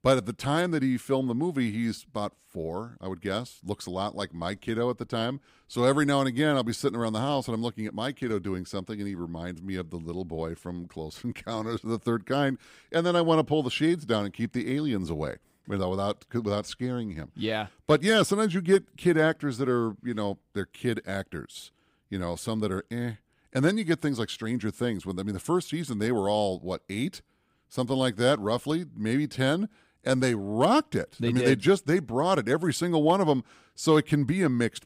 But at the time that he filmed the movie, he's about four, I would guess. Looks a lot like my kiddo at the time. So every now and again, I'll be sitting around the house and I'm looking at my kiddo doing something, and he reminds me of the little boy from Close Encounters of the Third Kind. And then I want to pull the shades down and keep the aliens away without, without scaring him. Yeah. But yeah, sometimes you get kid actors that are, you know, they're kid actors, you know, some that are eh and then you get things like stranger things when i mean the first season they were all what eight something like that roughly maybe ten and they rocked it they, I mean, did. they just they brought it every single one of them so it can be a mixed